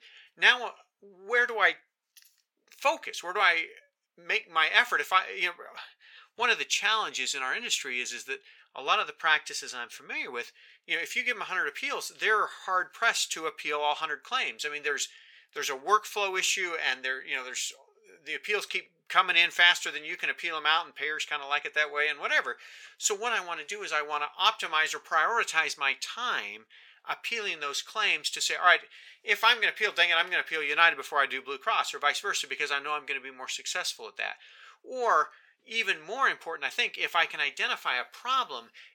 now where do I focus? Where do I make my effort? If I, you know, one of the challenges in our industry is is that a lot of the practices I'm familiar with, you know, if you give them hundred appeals, they're hard pressed to appeal all hundred claims. I mean, there's there's a workflow issue, and there, you know, there's the appeals keep coming in faster than you can appeal them out and payers kind of like it that way and whatever. So what I want to do is I want to optimize or prioritize my time appealing those claims to say all right, if I'm going to appeal dang it I'm going to appeal United before I do Blue Cross or vice versa because I know I'm going to be more successful at that. Or even more important i think if i can identify a problem